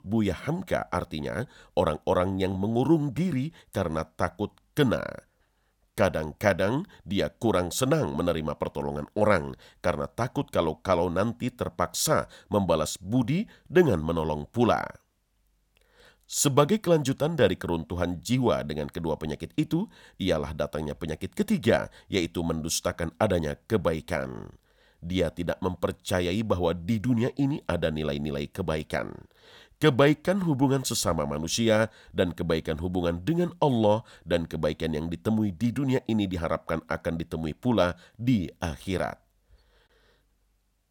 Buya Hamka artinya orang-orang yang mengurung diri karena takut kena. Kadang-kadang dia kurang senang menerima pertolongan orang karena takut kalau-kalau nanti terpaksa membalas budi dengan menolong pula. Sebagai kelanjutan dari keruntuhan jiwa dengan kedua penyakit itu ialah datangnya penyakit ketiga, yaitu mendustakan adanya kebaikan. Dia tidak mempercayai bahwa di dunia ini ada nilai-nilai kebaikan, kebaikan hubungan sesama manusia, dan kebaikan hubungan dengan Allah. Dan kebaikan yang ditemui di dunia ini diharapkan akan ditemui pula di akhirat.